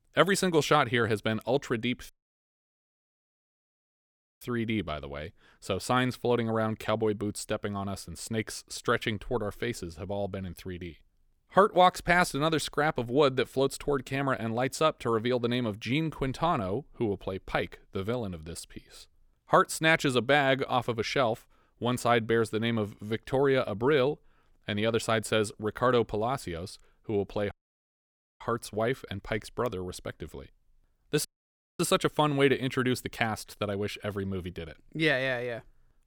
Every single shot here has been ultra deep 3D, by the way, so signs floating around, cowboy boots stepping on us, and snakes stretching toward our faces have all been in 3D. Hart walks past another scrap of wood that floats toward camera and lights up to reveal the name of Gene Quintano, who will play Pike, the villain of this piece. Hart snatches a bag off of a shelf. One side bears the name of Victoria Abril, and the other side says Ricardo Palacios, who will play Hart's wife and Pike's brother, respectively. This is such a fun way to introduce the cast that I wish every movie did it. Yeah, yeah, yeah.